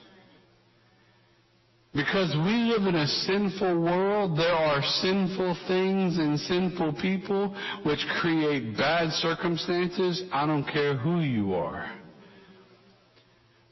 Because we live in a sinful world, there are sinful things and sinful people which create bad circumstances. I don't care who you are.